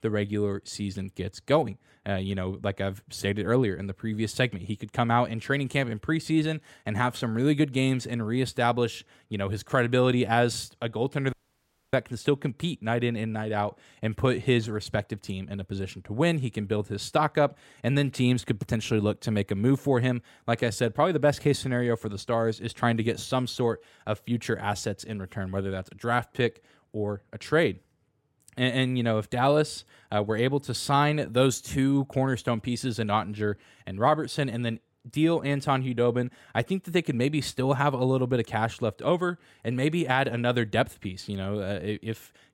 the regular season gets going. Uh, you know, like I've stated earlier in the previous segment, he could come out in training camp in preseason and have some really good games and reestablish, you know, his credibility as a goaltender that can still compete night in and night out and put his respective team in a position to win. He can build his stock up, and then teams could potentially look to make a move for him like i said probably the best case scenario for the stars is trying to get some sort of future assets in return whether that's a draft pick or a trade and, and you know if dallas uh, were able to sign those two cornerstone pieces in ottinger and robertson and then Deal Anton Hudobin. I think that they could maybe still have a little bit of cash left over, and maybe add another depth piece. You know, uh, if